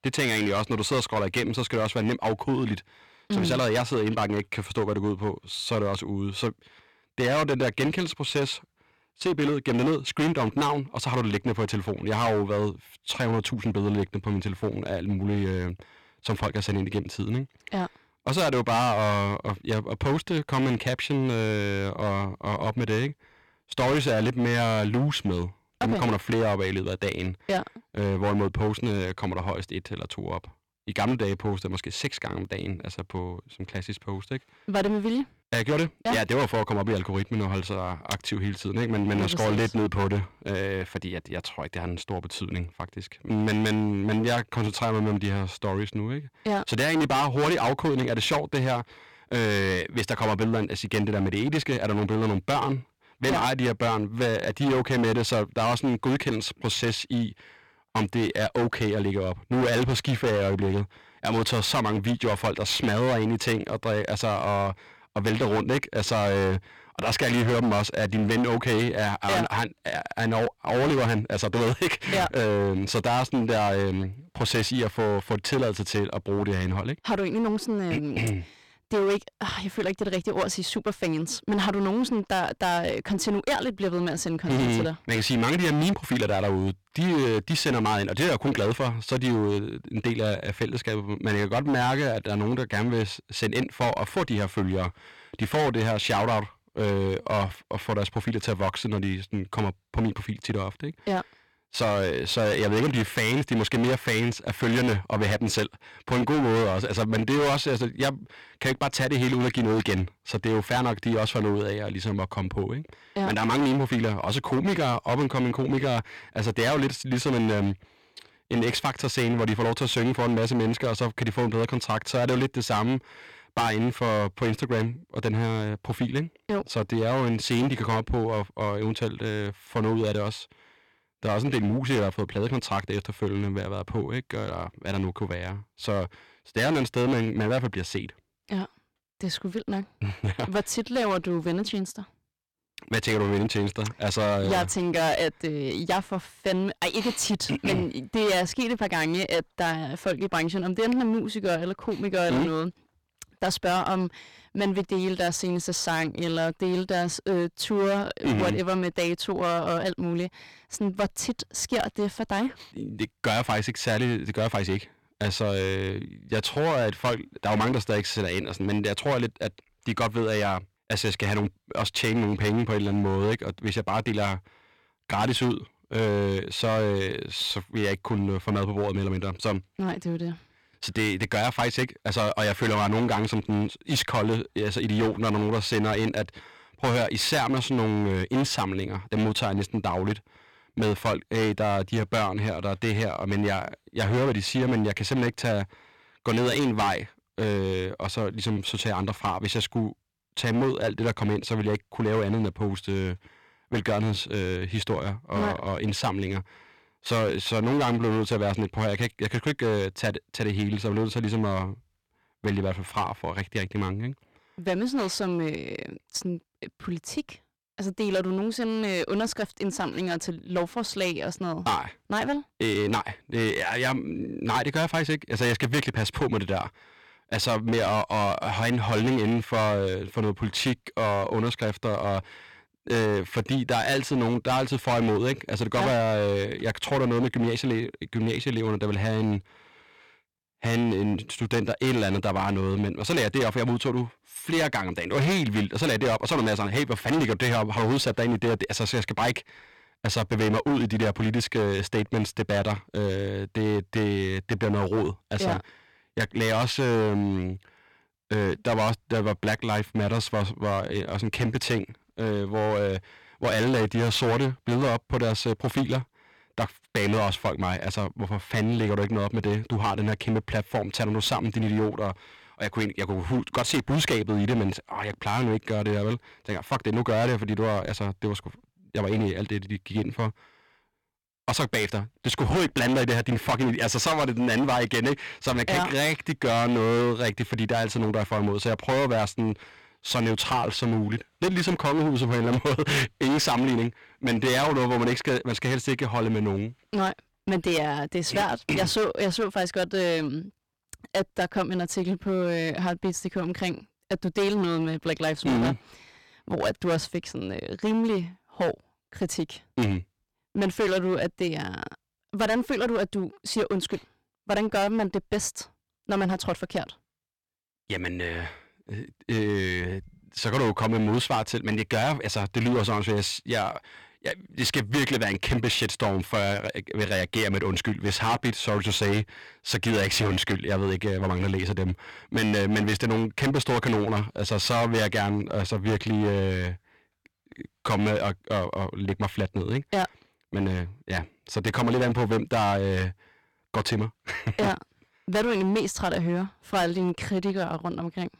det tænker jeg egentlig også. Når du sidder og scroller igennem, så skal det også være nemt afkodeligt. Mm. Så hvis allerede jeg sidder i indbakken og ikke kan forstå, hvad det går ud på, så er det også ude. så Det er jo den der genkendelsesproces. Se billedet, gem det ned, screendump navn, og så har du det liggende på din telefon. Jeg har jo været 300.000 billeder liggende på min telefon af alt muligt, øh, som folk har sendt ind igennem tiden. Ikke? Ja. Og så er det jo bare at, at, ja, at poste, komme med en caption øh, og, og op med det. Ikke? Stories er lidt mere loose med. Okay. Dem kommer der flere op af i løbet af dagen. Ja. Øh, hvorimod postene kommer der højst et eller to op. I gamle dage postede jeg måske seks gange om dagen, altså på som klassisk post. Ikke? Var det med vilje? Ja, jeg gjorde det. Ja. ja, det var for at komme op i algoritmen og holde sig aktiv hele tiden. Men jeg skår lidt ned på det, øh, fordi jeg, jeg tror ikke, det har en stor betydning, faktisk. Men, men, men jeg koncentrerer mig med om de her stories nu. ikke ja. Så det er egentlig bare hurtig afkodning. Er det sjovt, det her? Øh, hvis der kommer billeder, af igen det der med det etiske. Er der nogle billeder af nogle børn? Hvem ejer ja. de her børn? Er de okay med det? Så der er også en godkendelsesproces i, om det er okay at ligge op. Nu er alle på skiferie i øjeblikket. Jeg modtager så mange videoer af folk, der smadrer ind i ting og drej, altså, og, og vælter rundt. Ikke? Altså, øh, og der skal jeg lige høre dem også. Er din ven okay? Er, er, ja. han, er, er, er, overlever han? Altså du ved ikke. Ja. Øh, så der er en øh, proces i at få, få tilladelse til at bruge det her indhold. Ikke? Har du egentlig nogen sådan... Øh... Det er jo ikke, øh, jeg føler ikke det er det rigtige ord at sige superfans, men har du nogen, sådan, der, der kontinuerligt bliver ved med at sende kontent mm-hmm. til dig? Man kan sige, at mange af de her mine profiler der er derude, de, de sender meget ind, og det er jeg kun glad for, så er de jo en del af fællesskabet. Man kan godt mærke, at der er nogen, der gerne vil sende ind for at få de her følgere. De får det her shout-out øh, og, og får deres profiler til at vokse, når de sådan kommer på min profil tit og ofte, ikke? Ja. Så, så, jeg ved ikke, om de er fans. De er måske mere fans af følgerne og vil have dem selv. På en god måde også. Altså, men det er jo også... Altså, jeg kan jo ikke bare tage det hele uden at give noget igen. Så det er jo fair nok, de også får noget ud af at, ligesom, at komme på. Ikke? Ja. Men der er mange mine profiler. Også komikere. Op komiker. komikere. Altså, det er jo lidt ligesom en... Øhm, en x faktor scene hvor de får lov til at synge for en masse mennesker, og så kan de få en bedre kontrakt, så er det jo lidt det samme, bare inden for på Instagram og den her uh, profil, ikke? Så det er jo en scene, de kan komme op på og, og eventuelt uh, få noget ud af det også. Der er også en del musikere, der har fået pladekontrakter efterfølgende, hvad jeg har været på, ikke? Og der, hvad der nu kunne være. Så, så det er jo et eller andet sted, man, man i hvert fald bliver set. Ja, det er sgu vildt nok. ja. Hvor tit laver du vendetjenester? Hvad tænker du på vendetjenester? Altså, Jeg øh... tænker, at øh, jeg får fandme... Ej, ikke tit, men det er sket et par gange, at der er folk i branchen, om det enten er musikere eller komikere mm. eller noget, der spørger om, man vil dele deres seneste sang, eller dele deres øh, tour, mm-hmm. whatever, med datoer og alt muligt. Sådan, hvor tit sker det for dig? Det gør jeg faktisk ikke særligt. Det gør jeg faktisk ikke. Altså, øh, jeg tror, at folk... Der er jo mange, der stadig sætter ind og sådan, men jeg tror lidt, at de godt ved, at jeg, altså, jeg skal have nogle, også tjene nogle penge på en eller anden måde. Ikke? Og hvis jeg bare deler gratis ud, øh, så, øh, så vil jeg ikke kunne få mad på bordet mere eller mindre. Så... Nej, det er jo det, det, det gør jeg faktisk ikke. Altså, og jeg føler mig nogle gange som den iskolde, altså idiot, når der er nogen, der sender ind, at prøv at høre især med sådan nogle indsamlinger. der modtager jeg næsten dagligt med folk af, hey, der er de her børn her, og der er det her. Og, men jeg, jeg hører, hvad de siger, men jeg kan simpelthen ikke tage, gå ned ad en vej øh, og så ligesom, så tage andre fra. Hvis jeg skulle tage imod alt det, der kom ind, så ville jeg ikke kunne lave andet end at poste velgørenhedshistorier øh, og, og indsamlinger. Så, så nogle gange bliver du nødt til at være sådan lidt på, her. Jeg, jeg kan sgu ikke uh, tage, det, tage det hele. Så jeg blev nødt til at ligesom at vælge i hvert fald fra for rigtig, rigtig mange. Ikke? Hvad med sådan noget som øh, sådan, øh, politik? Altså deler du nogensinde øh, underskriftindsamlinger til lovforslag og sådan noget? Nej. Nej vel? Øh, nej. Øh, ja, ja, nej, det gør jeg faktisk ikke. Altså jeg skal virkelig passe på med det der. Altså med at, at have en holdning inden for, for noget politik og underskrifter og... Øh, fordi der er altid nogen, der er altid for og imod, ikke? Altså det kan ja. godt være, øh, jeg tror, der er noget med gymnasieelever, gymnasieeleverne, der vil have en, have en, en, student, der et eller andet, der var noget. Men, og så lagde jeg det op, for jeg udtog du flere gange om dagen. Det var helt vildt. Og så lagde jeg det op, og så var der sådan, hey, hvor fanden ligger det her? Har du hovedet sat dig ind i det her? Altså, jeg skal bare ikke altså, bevæge mig ud i de der politiske statements-debatter. Øh, det, det, det, bliver noget råd. Altså, ja. jeg lagde også... Øh, øh, der var også der var Black Lives Matters var, var, var også en kæmpe ting Øh, hvor, øh, hvor, alle lagde de her sorte billeder op på deres øh, profiler. Der bamede også folk mig. Altså, hvorfor fanden ligger du ikke noget op med det? Du har den her kæmpe platform. Tag du sammen, din idioter? Og, og, jeg, kunne, egentlig, jeg kunne godt se budskabet i det, men åh, jeg plejer nu ikke at gøre det der, vel? Jeg tænker, fuck det, nu gør jeg det, fordi du var, altså, det var sku, jeg var enig i alt det, de gik ind for. Og så bagefter. Det skulle overhovedet ikke blande dig i det her, din fucking... Idiot. Altså, så var det den anden vej igen, ikke? Så men, jeg kan ja. ikke rigtig gøre noget rigtigt, fordi der er altid nogen, der er for imod. Så jeg prøver at være sådan så neutralt som muligt. Lidt ligesom kongehuset på en eller anden måde. Ingen sammenligning. Men det er jo noget, hvor man, ikke skal, man skal helst ikke skal holde med nogen. Nej, men det er, det er svært. Jeg så, jeg så faktisk godt, øh, at der kom en artikel på øh, Heartbeats.dk omkring, at du delte noget med Black Lives Matter, mm-hmm. hvor at du også fik sådan en øh, rimelig hård kritik. Mm-hmm. Men føler du, at det er... Hvordan føler du, at du siger undskyld? Hvordan gør man det bedst, når man har trådt forkert? Jamen... Øh... Øh, så kan du jo komme med modsvar til Men det gør Altså det lyder sådan at jeg, jeg, jeg, Det skal virkelig være en kæmpe shitstorm For at jeg vil reagere med et undskyld Hvis Heartbeat, sorry to say Så gider jeg ikke sige undskyld Jeg ved ikke hvor mange der læser dem Men, øh, men hvis det er nogle kæmpe store kanoner Altså så vil jeg gerne altså, virkelig øh, Komme med og, og, og lægge mig fladt ned ikke? Ja. Men øh, ja Så det kommer lidt an på hvem der øh, Går til mig ja. Hvad er du egentlig mest træt af at høre Fra alle dine kritikere rundt omkring